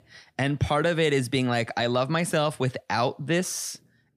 and part of it is being like i love myself without this